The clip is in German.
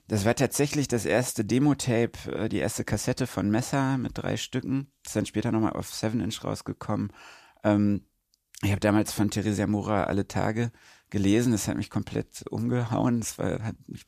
Das war tatsächlich das erste Demotape, die erste Kassette von Messer mit drei Stücken. Das ist dann später nochmal auf Seven Inch rausgekommen. Ich habe damals von Theresia Mora Alle Tage gelesen. Das hat mich komplett umgehauen. Das war, hat mich